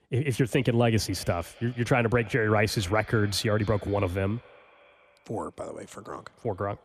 if you're thinking legacy stuff, you're you're trying to break Jerry Rice's records. He already broke one of them. Four, by the way, for Gronk. Four Gronk